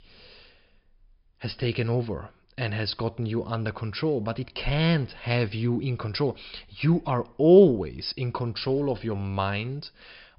has taken over and has gotten you under control, but it can't have you in control. You are always in control of your mind,